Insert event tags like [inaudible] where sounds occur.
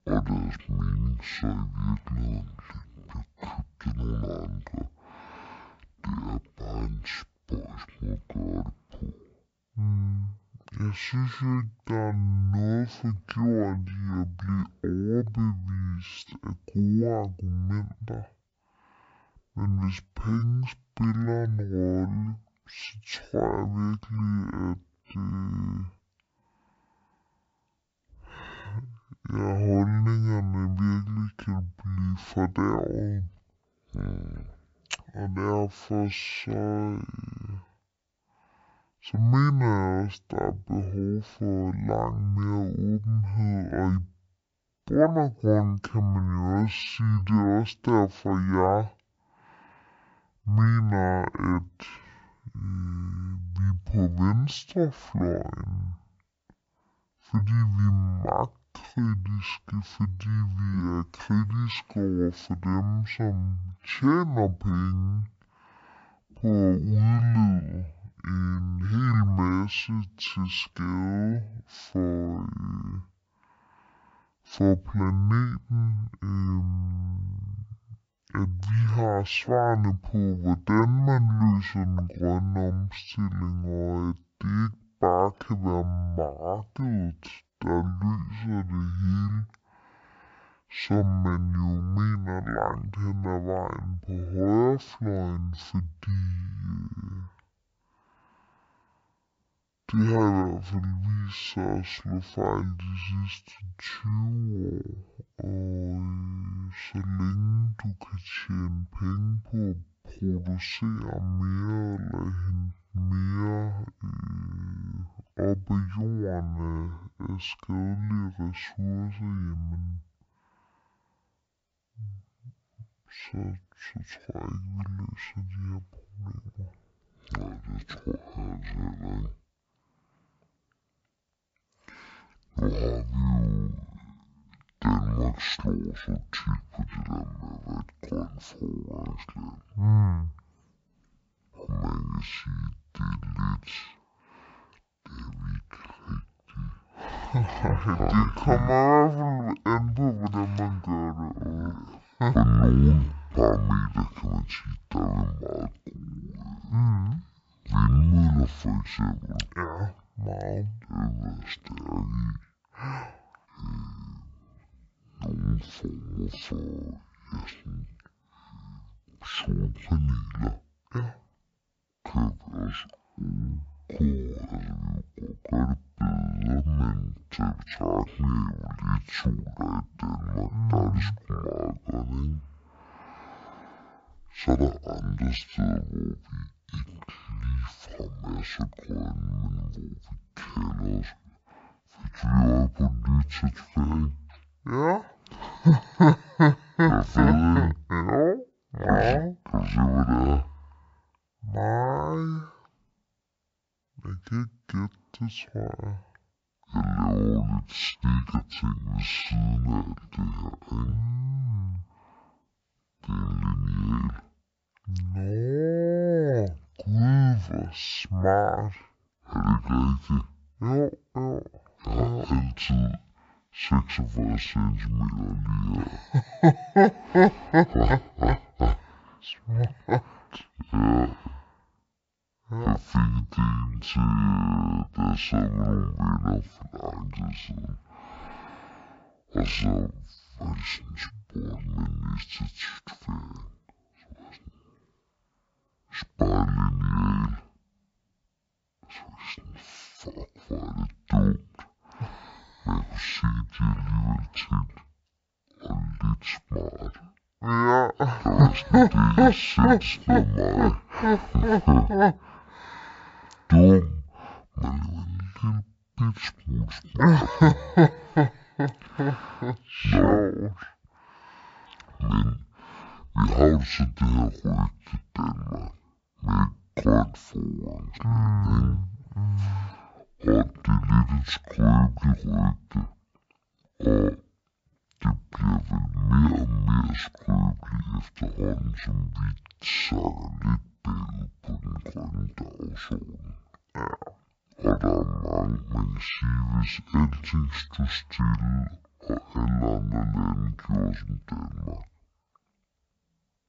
og deres mening så i virkeligheden lidt bliver købt af nogle andre. Det er bare en spøjs måde at gøre det på. Mm. Jeg synes jo ikke, der er noget for gjort i at blive overbevist af gode argumenter. Men hvis penge spiller en rolle, så tror jeg virkelig, at øh, ja, holdningerne virkelig kan blive fordærvet. Mm. Og derfor så, øh, så mener jeg også, at der er behov for langt mere åbenhed. Og i bund og grund kan man jo også sige, det er også derfor, jeg mener, at øh, vi er på venstrefløjen, fordi vi er magtkritiske, fordi vi er kritiske over for dem, som tjener penge på at udlede en hel masse til skade for, øh, for planeten, øh, at vi har svarene på, hvordan man løser den grønne omstilling, og at det ikke bare kan være markedet, der løser det hele som man jo mener langt hen ad vejen på højrefløjen, fordi øh, det har i hvert fald vist sig at slå fejl de sidste 20 år, og øh, så længe du kan tjene penge på at producere mere, eller hente mere øh, op af jorden af, af skadelige ressourcer, jamen, så, så tror jeg ikke, vi løser de her problemer. Nej, det tror jeg altså heller ikke. Nu har vi jo. Danmark slår så tit på det der med at være et grønt forgangsland. Mm. Og man kan sige, at det er lidt. Det er vi ikke rigtig... Nej, Nej. det kommer i hvert fald an på, hvordan man gør det. På ja, nogle parametre kan man sige, at der er vi meget gode mm. vindmøller, for eksempel. Ja, meget. Der vil vi være stærke i. Ja. Nogle former for ja, sådan, øh, solpaneler. Ja. Kører vi også OK? Altså, vi kunne godt gøre det bedre, men til i betragtning af, hvor lidt sol der er i Danmark, mm. der er det sgu meget godt, ikke? Så er der andre steder, hvor vi ikke ligefrem er så grønne, men hvor vi kalder os... Fik du lige øje på en ny ja. [laughs] den nye Ja. Det er fed, ikke? Jo, meget. Kan, du, kan du se, hvad det er? Nej, jeg kan ikke gætte det, tror jeg. Jeg laver jo lidt sneaker-ting ved siden af alt det her, ikke? Mm. Det er en lineal. Nå, gud, hvor smart. Er det ikke rigtigt? Jo, jo. Jeg har jo. altid 46 cm lige her. [laughs] smart. [laughs] ja. ja. Jeg fik idéen til, da jeg sad med nogle venner for lang tid siden. Og så var de sådan, spurgt med næste situering. Så var jeg sådan, spørg en lineal. Så var de sådan, fuck, hvor er det dumt. Men jeg kunne se, at de alligevel tænkte, og lidt smart. Ja. Der var sådan det, af mig. [laughs] dum, men en lille bit smutsmart. [laughs] Sjovt. Nå, men vi har jo så det her rygte Danmark med et grønt forgangsland, mm, ikke? Mm. Og det er lidt et skrøbeligt rygte. Og det bliver vel mere og mere skrøbeligt efterhånden, som vi sakker lidt bagud på den grønne dagsorden. Ja. Og der er mange, man kan sige, hvis alting stod stille og alle andre lande gjorde som Danmark,